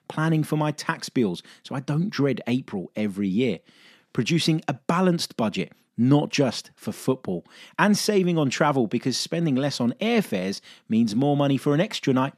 planning for my tax bills so I don't dread April every year producing a balanced budget not just for football and saving on travel because spending less on airfares means more money for an extra night